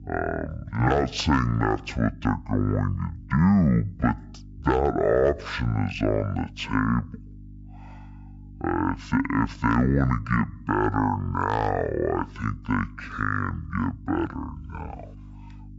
Um, yeah. Not saying that's what they're going to do, but that option is on the table. Uh, if they, if they want to get better now, I think they can get better now.